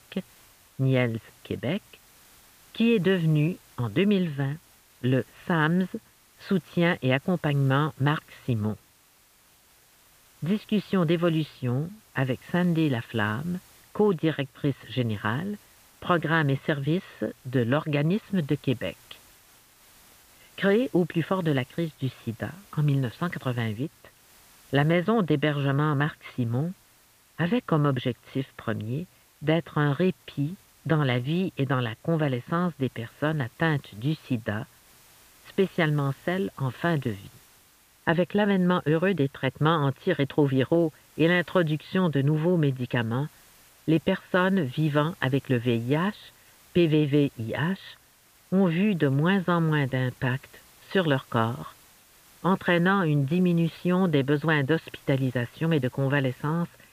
Niels Québec, qui est devenu en 2020 le SAMS, Soutien et accompagnement Marc Simon. Discussion d'évolution avec Sandy Laflamme, co-directrice générale, Programme et services de l'Organisme de Québec. Créée au plus fort de la crise du sida en 1988, la maison d'hébergement Marc Simon avait comme objectif premier d'être un répit dans la vie et dans la convalescence des personnes atteintes du sida, spécialement celles en fin de vie. Avec l'avènement heureux des traitements antirétroviraux et l'introduction de nouveaux médicaments, les personnes vivant avec le VIH, PVVIH, ont vu de moins en moins d'impact sur leur corps, entraînant une diminution des besoins d'hospitalisation et de convalescence